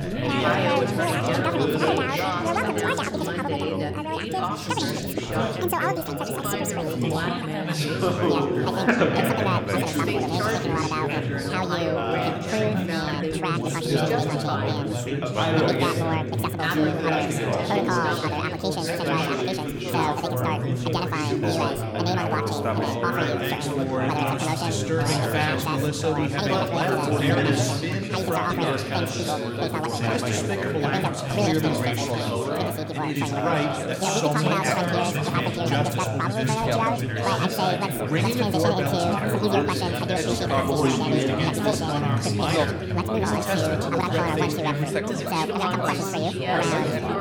you know, if you were really active in governance and other DAOs, then you're welcome to our DAO because you're probably gonna be a really active governance participant. And so all of these things are just like super, super easy to do in the Web3 world. Yeah. I think it's something that us at Unstoppable Domains is thinking a lot about and how you can prove and track the contributions you make on chain and and make that more accessible to other protocols other applications decentralized applications so that they can start identifying you as a name on the blockchain and then offer you certain whether it's a promotion or it's an access or anything that's really up to the the creative imagination how you can start offering things to people based on what they've done provably it brings up really interesting use cases and it's good to see people are starting to work on them you know, we could talk about the frontiers, the five frontiers that you discussed probably for another two hours, but I'd say let's, let's transition into some easier questions. I do appreciate the conversation around identity and reputation and, and proof of patronage. Let's move on to what I'm calling our one, two, web three. So I've got a couple questions for you around